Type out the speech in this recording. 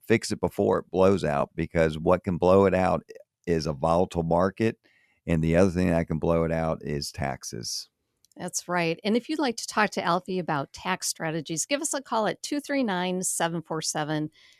fix it before it blows out because what can blow it out is a volatile market. And the other thing that can blow it out is taxes. That's right. And if you'd like to talk to Alfie about tax strategies, give us a call at 239